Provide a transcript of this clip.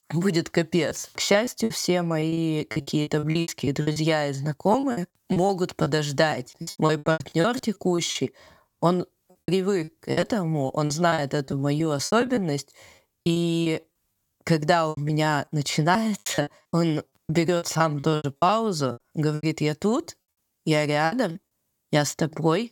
Будет капец. К счастью, все мои какие-то близкие друзья и знакомые могут подождать. То есть мой партнер текущий, он привык к этому, он знает эту мою особенность. И когда у меня начинается, он берет сам тоже паузу, говорит, я тут, я рядом, я с тобой,